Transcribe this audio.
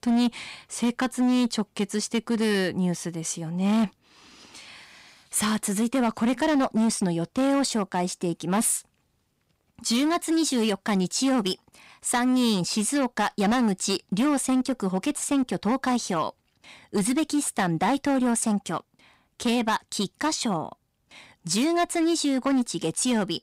に生活に直結してくるニュースですよね。さあ、続いてはこれからのニュースの予定を紹介していきます。10月24日日曜日。参議院、静岡、山口、両選挙区補欠選挙投開票。ウズベキスタン大統領選挙。競馬、菊花賞。10月25日月曜日